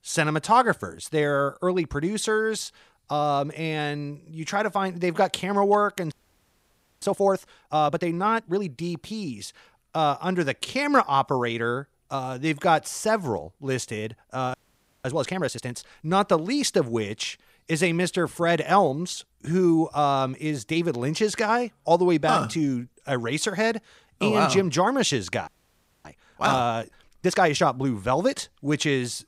cinematographers they're early producers um, and you try to find they've got camera work and so forth uh, but they're not really DPs. Uh, under the camera operator, uh, they've got several listed, uh, as well as camera assistants, not the least of which is a Mr. Fred Elms, who um, is David Lynch's guy, all the way back huh. to Eraserhead oh, and wow. Jim Jarmusch's guy. Wow. Uh, this guy has shot blue velvet, which is